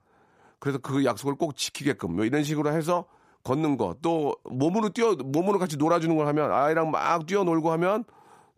그래서 그 약속을 꼭 지키게끔 뭐 이런 식으로 해서 걷는 거또 몸으로 뛰어 몸으로 같이 놀아주는 걸 하면 아이랑 막 뛰어 놀고 하면